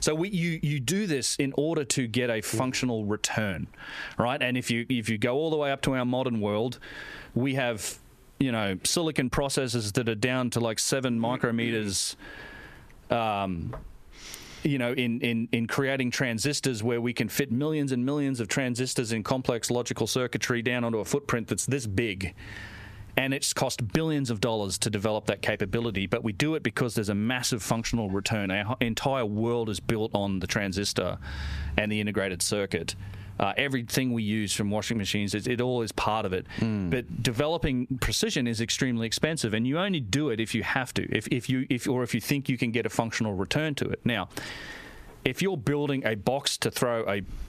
so we, you, you do this in order to get a yeah. functional return. Right? And if you, if you go all the way up to our modern world, we have you know, silicon processes that are down to like seven micrometers um, you know, in, in, in creating transistors where we can fit millions and millions of transistors in complex logical circuitry down onto a footprint that's this big. And it's cost billions of dollars to develop that capability. But we do it because there's a massive functional return. Our entire world is built on the transistor and the integrated circuit. Uh, everything we use from washing machines—it it all is part of it. Mm. But developing precision is extremely expensive, and you only do it if you have to, if if you if or if you think you can get a functional return to it. Now, if you're building a box to throw a